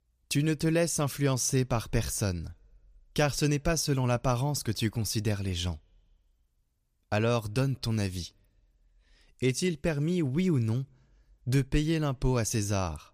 Tu ne te laisses influencer par personne car ce n'est pas selon l'apparence que tu considères les gens. Alors donne ton avis. Est il permis, oui ou non, de payer l'impôt à César,